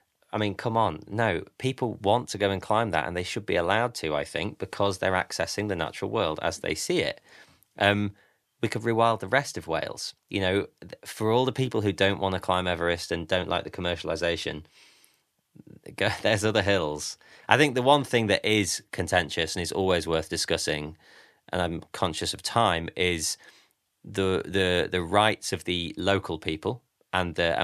I mean, come on! No, people want to go and climb that, and they should be allowed to. I think because they're accessing the natural world as they see it. Um, we could rewild the rest of Wales, you know. For all the people who don't want to climb Everest and don't like the commercialisation, there's other hills. I think the one thing that is contentious and is always worth discussing, and I'm conscious of time, is the the, the rights of the local people and the,